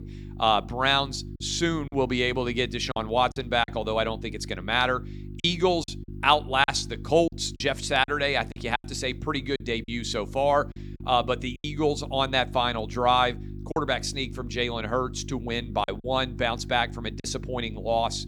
Uh, Browns soon will be able to get Deshaun Watson back, although I don't think it's going to matter. Eagles outlast the Colts. Jeff Saturday, I think you have to say, pretty good debut so far. Uh, but the Eagles on that final drive. Quarterback sneak from Jalen Hurts to win by one, bounce back from a disappointing loss